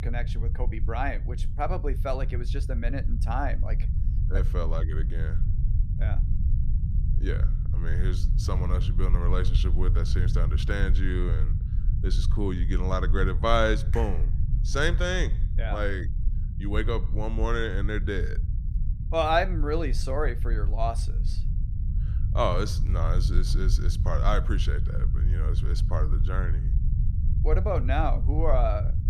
connection with kobe bryant which probably felt like it was just a minute in time like it felt like it again yeah yeah i mean here's someone else you're building a relationship with that seems to understand you and this is cool you get a lot of great advice boom same thing yeah. like you wake up one morning and they're dead well i'm really sorry for your losses oh it's no it's, it's it's it's, part i appreciate that but you know it's, it's part of the journey what about now who are